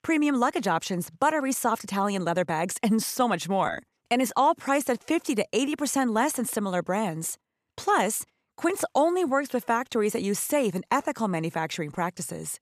premium luggage options, buttery soft Italian leather bags, and so much more. And it's all priced at 50 to 80% less than similar brands. Plus, Quince only works with factories that use safe and ethical manufacturing practices.